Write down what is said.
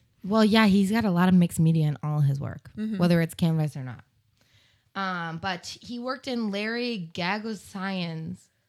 Well, yeah, he's got a lot of mixed media in all his work, mm-hmm. whether it's canvas or not. Um, but he worked in Larry